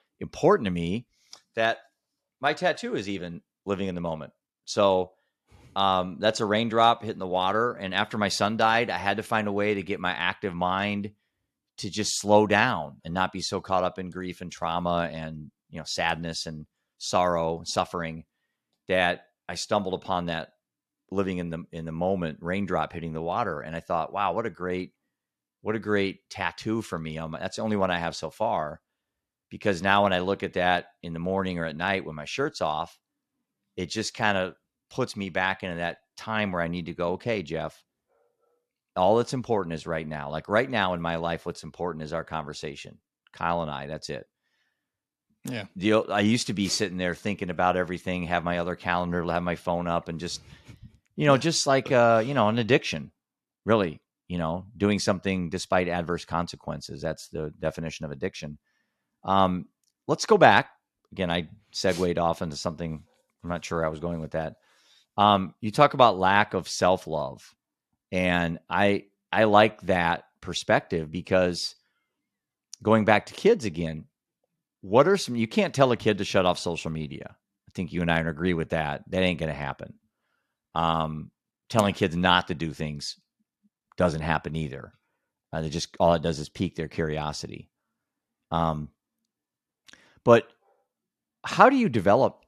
important to me that my tattoo is even living in the moment. So um, that's a raindrop hitting the water. And after my son died, I had to find a way to get my active mind to just slow down and not be so caught up in grief and trauma and you know, sadness and sorrow, suffering that I stumbled upon that living in the, in the moment, raindrop hitting the water. And I thought, wow, what a great, what a great tattoo for me. That's the only one I have so far, because now when I look at that in the morning or at night, when my shirt's off, it just kind of puts me back into that time where I need to go, okay, Jeff, all that's important is right now, like right now in my life, what's important is our conversation, Kyle and I, that's it. Yeah. I used to be sitting there thinking about everything, have my other calendar, have my phone up and just you know, just like uh, you know, an addiction, really, you know, doing something despite adverse consequences. That's the definition of addiction. Um, let's go back. Again, I segued off into something I'm not sure I was going with that. Um, you talk about lack of self love. And I I like that perspective because going back to kids again. What are some you can't tell a kid to shut off social media? I think you and I agree with that that ain't gonna happen um telling kids not to do things doesn't happen either uh, they just all it does is pique their curiosity um, but how do you develop